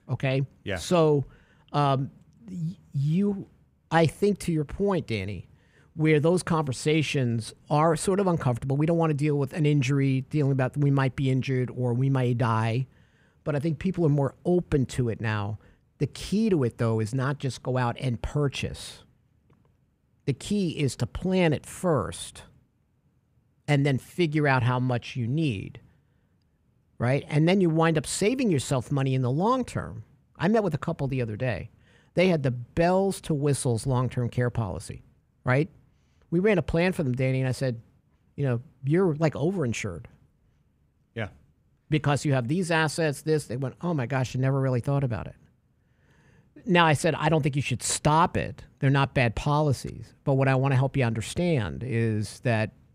okay yeah. so um, you i think to your point danny where those conversations are sort of uncomfortable. We don't wanna deal with an injury, dealing about we might be injured or we might die. But I think people are more open to it now. The key to it though is not just go out and purchase, the key is to plan it first and then figure out how much you need, right? And then you wind up saving yourself money in the long term. I met with a couple the other day. They had the bells to whistles long term care policy, right? We ran a plan for them, Danny, and I said, You know, you're like overinsured. Yeah. Because you have these assets, this. They went, Oh my gosh, I never really thought about it. Now I said, I don't think you should stop it. They're not bad policies. But what I want to help you understand is that